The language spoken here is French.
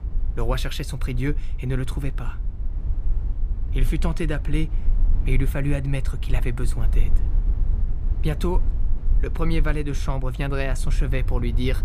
Le roi cherchait son prie-dieu et ne le trouvait pas. Il fut tenté d'appeler, mais il eût fallu admettre qu'il avait besoin d'aide. Bientôt, le premier valet de chambre viendrait à son chevet pour lui dire